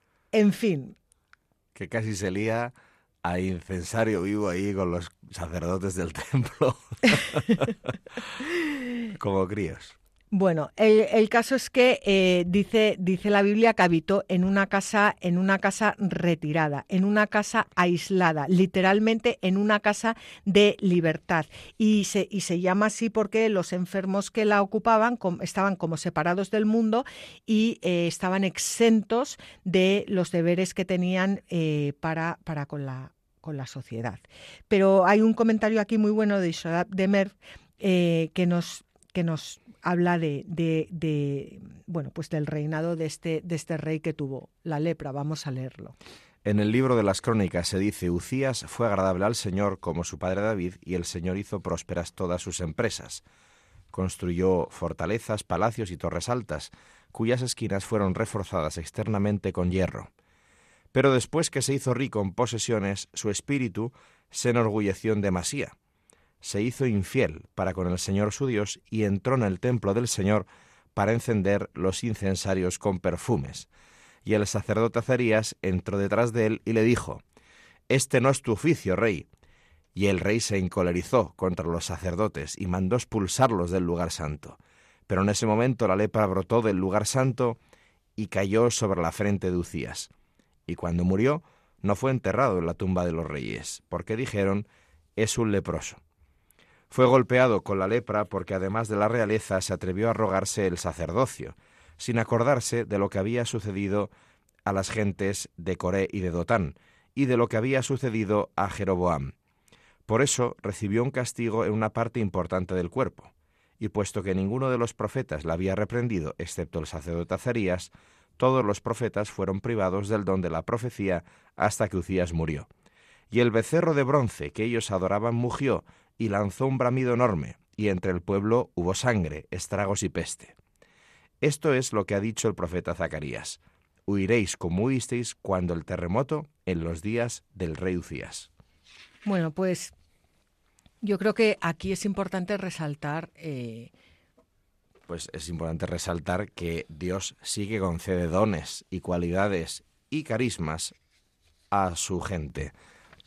en fin... Que casi se lía. A Incensario vivo ahí con los sacerdotes del templo como críos. Bueno, el, el caso es que eh, dice dice la Biblia que habitó en una casa en una casa retirada, en una casa aislada, literalmente en una casa de libertad y se y se llama así porque los enfermos que la ocupaban con, estaban como separados del mundo y eh, estaban exentos de los deberes que tenían eh, para para con la con la sociedad. Pero hay un comentario aquí muy bueno de de Mer eh, que nos que nos Habla de, de, de, bueno, pues del reinado de este, de este rey que tuvo la lepra. Vamos a leerlo. En el libro de las crónicas se dice: Ucías fue agradable al Señor como su padre David, y el Señor hizo prósperas todas sus empresas. Construyó fortalezas, palacios y torres altas, cuyas esquinas fueron reforzadas externamente con hierro. Pero después que se hizo rico en posesiones, su espíritu se enorgulleció en demasía. Se hizo infiel para con el Señor su Dios y entró en el templo del Señor para encender los incensarios con perfumes. Y el sacerdote Azarías entró detrás de él y le dijo: Este no es tu oficio, rey. Y el rey se encolerizó contra los sacerdotes y mandó expulsarlos del lugar santo. Pero en ese momento la lepra brotó del lugar santo y cayó sobre la frente de Ucías. Y cuando murió no fue enterrado en la tumba de los reyes, porque dijeron: Es un leproso. Fue golpeado con la lepra, porque además de la realeza se atrevió a rogarse el sacerdocio, sin acordarse de lo que había sucedido a las gentes de Coré y de Dotán, y de lo que había sucedido a Jeroboam. Por eso recibió un castigo en una parte importante del cuerpo, y puesto que ninguno de los profetas la había reprendido, excepto el sacerdote Azarías, todos los profetas fueron privados del don de la profecía hasta que Ucías murió. Y el becerro de bronce que ellos adoraban mugió, y lanzó un bramido enorme, y entre el pueblo hubo sangre, estragos y peste. Esto es lo que ha dicho el profeta Zacarías. Huiréis como huisteis cuando el terremoto en los días del rey Ucías. Bueno, pues yo creo que aquí es importante resaltar... Eh... Pues es importante resaltar que Dios sí que concede dones y cualidades y carismas a su gente,